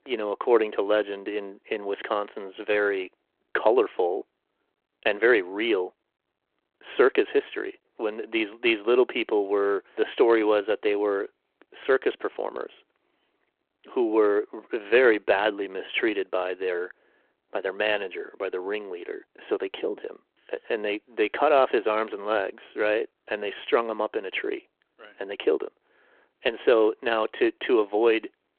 you know, according to legend in, in wisconsin's very colorful and very real circus history, when these, these little people were, the story was that they were circus performers who were very badly mistreated by their by their manager by the ringleader so they killed him and they, they cut off his arms and legs right and they strung him up in a tree right. and they killed him and so now to to avoid